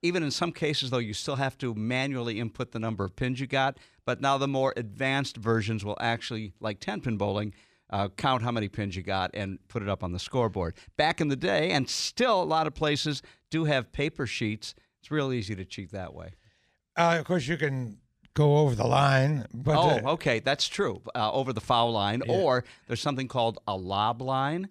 even in some cases, though, you still have to manually input the number of pins you got. But now the more advanced versions will actually, like 10 pin bowling, uh, count how many pins you got and put it up on the scoreboard. Back in the day, and still a lot of places do have paper sheets, it's real easy to cheat that way. Uh, of course, you can go over the line. But oh, uh, okay. That's true. Uh, over the foul line. Yeah. Or there's something called a lob line.